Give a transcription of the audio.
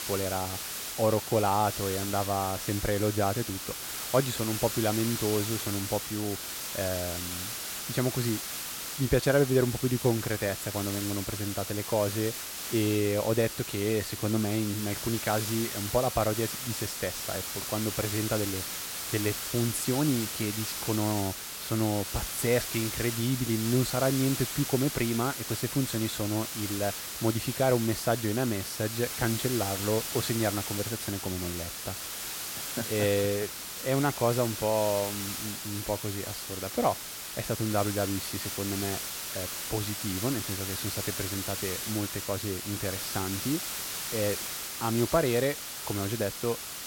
era oro colato e andava sempre elogiato e tutto oggi sono un po' più lamentoso, sono un po' più ehm, diciamo così mi piacerebbe vedere un po' più di concretezza quando vengono presentate le cose e ho detto che secondo me in alcuni casi è un po' la parodia di se stessa. Apple, quando presenta delle, delle funzioni che dicono sono pazzesche, incredibili, non sarà niente più come prima e queste funzioni sono il modificare un messaggio in a message, cancellarlo o segnare una conversazione come non letta. E è una cosa un po', un, un po così assurda, però... È stato un WWC, secondo me eh, positivo, nel senso che sono state presentate molte cose interessanti. e A mio parere, come ho già detto,